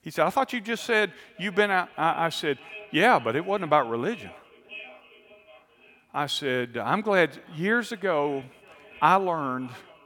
he said i thought you just said you've been out. I, I said yeah but it wasn't about religion i said i'm glad years ago i learned